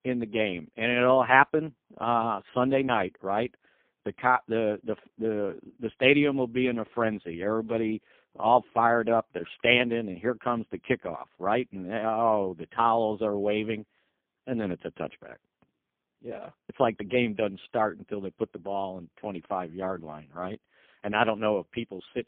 in the game and it'll happen uh, Sunday night right the cop the the, the the stadium will be in a frenzy everybody all fired up they're standing and here comes the kickoff right and they, oh the towels are waving and then it's a touchback. Yeah. It's like the game doesn't start until they put the ball in twenty five yard line, right? And I don't know if people sit